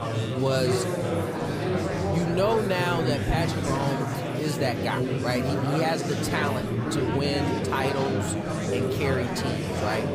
was. You know now that Patrick Mahomes is that guy, right? He he has the talent to win titles and carry teams, right?